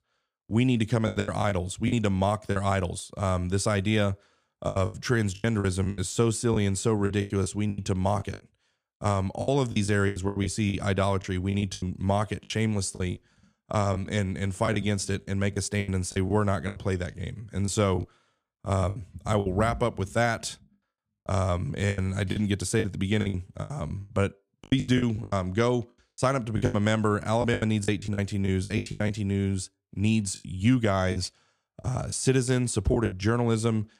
We need to come at their idols. We need to mock their idols. Um, this idea of transgenderism is so silly and so ridiculous. We need to mock it. Um, all of these areas where we see idolatry, we need to mock it shamelessly um, and and fight against it and make a stand and say we're not going to play that game. And so. Um, I will wrap up with that. Um, and I didn't get to say it at the beginning, um, but please do um, go sign up to become a member. Alabama needs 1819 News. 1819 News needs you guys. Uh, Citizen supported journalism